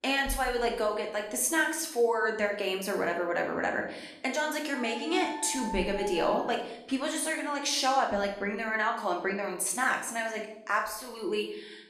and so i would like go get like the snacks for their games or whatever whatever whatever and johns like you're making it too big of a deal like people just are going to like show up and like bring their own alcohol and bring their own snacks and i was like absolutely